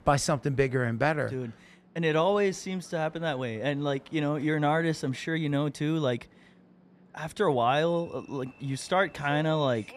by something bigger and better. Dude. And it always seems to happen that way. And like, you know, you're an artist. I'm sure you know too. Like, after a while, like, you start kind of like